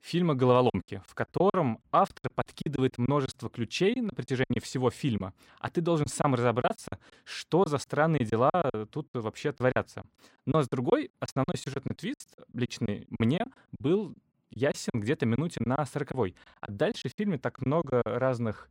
фильма «Головоломки», в котором автор подкидывает множество ключей на протяжении всего фильма, а ты должен сам разобраться, что за странные дела тут вообще творятся. Но с другой, основной сюжетный твист, личный мне, был ясен где-то минуте на сороковой. А дальше в фильме так много разных